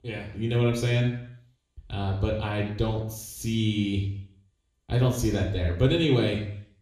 yeah you know what i'm saying uh but i don't see i don't see that there but anyway